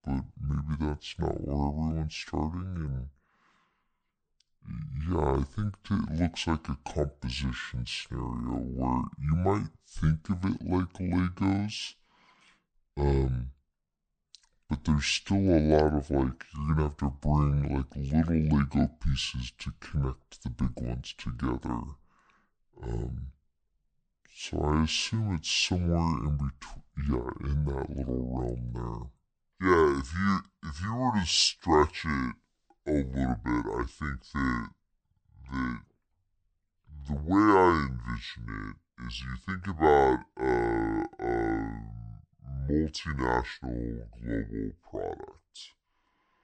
maybe that's not where everyone's starting. And yeah, I think it looks like a composition scenario where you might think of it like Legos, um, but there's still a lot of like you're gonna have to bring like little Lego pieces to connect the big ones together. Um, so I assume it's somewhere in between. Yeah, in that little realm there. Yeah, if you if you were to stretch it a little bit, I think that that the way I envision it is you think about a, a multinational global product.